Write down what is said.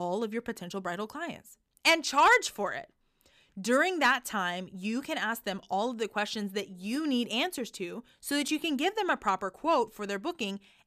of your potential bridal clients and charge for it. During that time, you can ask them all of the questions that you need answers to so that you can give them a proper quote for their booking.